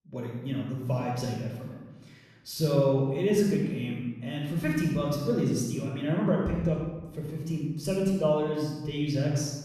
what it, you know the vibes i get from it so it is a good game and for 15 bucks it really is a steal i mean i remember i picked up for 15 17 dollars deus X,